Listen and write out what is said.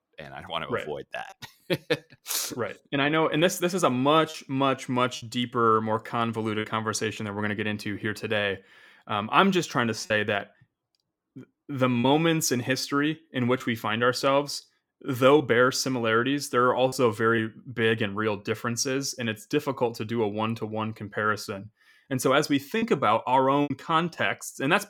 and i want right. to avoid that right and i know and this this is a much much much deeper more convoluted conversation that we're going to get into here today um, i'm just trying to say that th- the moments in history in which we find ourselves Though bear similarities, there are also very big and real differences, and it's difficult to do a one-to-one comparison. And so, as we think about our own contexts, and that's